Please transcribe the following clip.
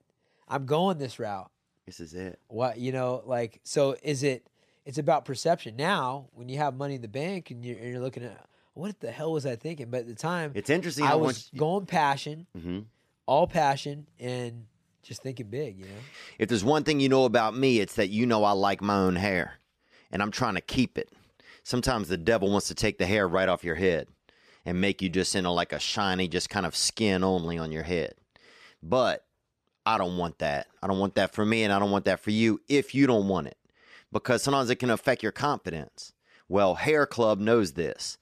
I'm going this route. This is it. What you know, like, so is it? It's about perception. Now, when you have money in the bank, and you're, and you're looking at what the hell was I thinking? But at the time, it's interesting. I how was much- going passion, mm-hmm. all passion, and just thinking big. You know, if there's one thing you know about me, it's that you know I like my own hair, and I'm trying to keep it. Sometimes the devil wants to take the hair right off your head. And make you just into like a shiny, just kind of skin only on your head. But I don't want that. I don't want that for me, and I don't want that for you if you don't want it. Because sometimes it can affect your confidence. Well, Hair Club knows this,